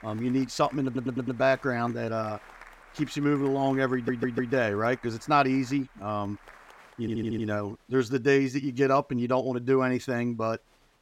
Um, you need something in the background that uh, keeps you moving along every day, right? Because it's not easy. Um, you know, there's the days that you get up and you don't want to do anything, but